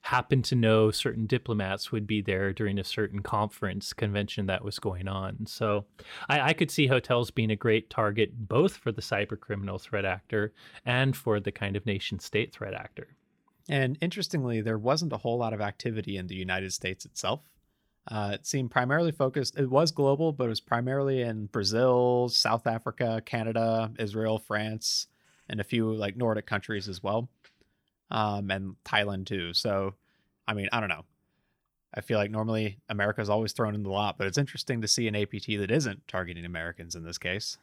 happened to know certain diplomats would be there during a certain conference convention that was going on. So I, I could see hotels being a great target both for the cyber criminal threat actor and for the kind of nation state threat actor. And interestingly, there wasn't a whole lot of activity in the United States itself. Uh, it seemed primarily focused, it was global, but it was primarily in Brazil, South Africa, Canada, Israel, France, and a few like Nordic countries as well, um, and Thailand too. So, I mean, I don't know. I feel like normally America is always thrown in the lot, but it's interesting to see an APT that isn't targeting Americans in this case.